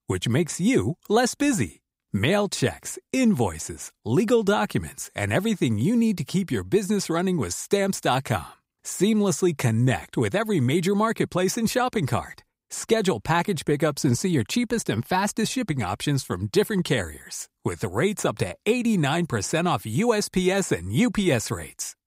which makes you less busy Mail checks, invoices, legal documents, and everything you need to keep your business running with Stamps.com. Seamlessly connect with every major marketplace and shopping cart. Schedule package pickups and see your cheapest and fastest shipping options from different carriers. With rates up to 89% off USPS and UPS rates.